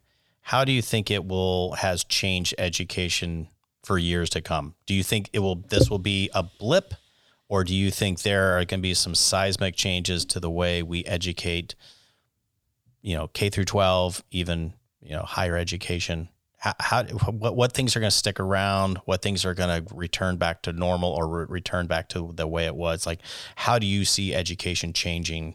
how do you think it will has changed education for years to come do you think it will this will be a blip or do you think there are going to be some seismic changes to the way we educate you know k through 12 even you know higher education how, how what, what things are going to stick around what things are going to return back to normal or re- return back to the way it was like how do you see education changing